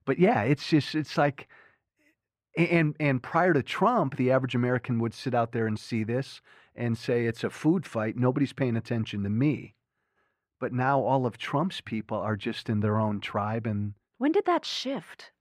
but yeah it's just it's like and, and prior to trump the average american would sit out there and see this and say it's a food fight nobody's paying attention to me but now all of trump's people are just in their own tribe and when did that shift